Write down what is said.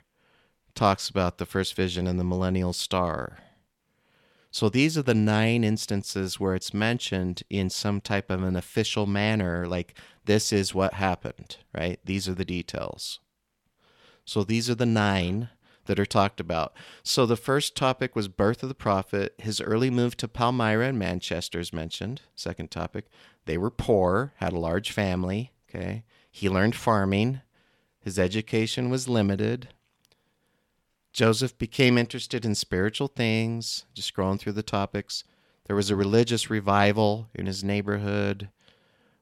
talks about the first vision and the millennial star so these are the nine instances where it's mentioned in some type of an official manner like this is what happened right these are the details so these are the nine that are talked about so the first topic was birth of the prophet his early move to palmyra and manchester is mentioned second topic they were poor had a large family okay he learned farming his education was limited Joseph became interested in spiritual things, just scrolling through the topics. There was a religious revival in his neighborhood,